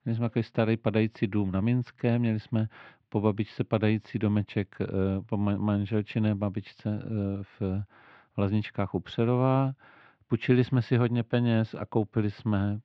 Měli jsme takový starý padající dům na Minské, měli jsme po babičce padající domeček, eh, po manželčiné babičce eh, v lazničkách Upřerová. Půjčili jsme si hodně peněz a koupili jsme